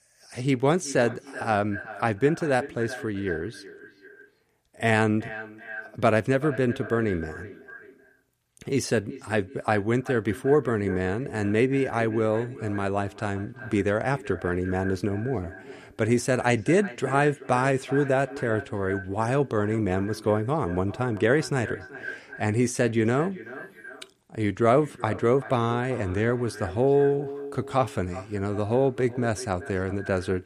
he once said, um, I've been to that place for years, and, but I've never been to Burning Man. He said, I, I went there before Burning Man, and maybe I will in my lifetime be there after Burning Man is no more. But he said, I did drive by through that territory while Burning Man was going on one time, Gary Snyder. And he said, You know, you drove, I drove by, and there was the whole cacophony, you know, the whole big mess out there in the desert.